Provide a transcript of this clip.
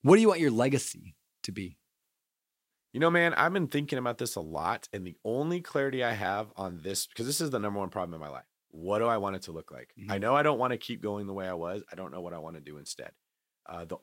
what do you want your legacy to be? You know man I've been thinking about this a lot and the only clarity I have on this because this is the number one problem in my life what do I want it to look like? Mm-hmm. I know I don't want to keep going the way I was I don't know what I want to do instead. Uh, the